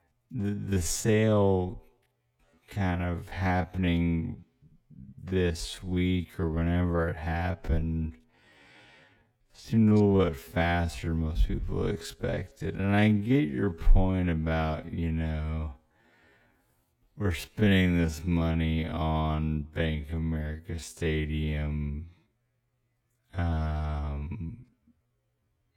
the, the sale kind of happening this week or whenever it happened seemed a little bit faster than most people expected. And I get your point about, you know, we're spending this money on bank of America stadium. Um,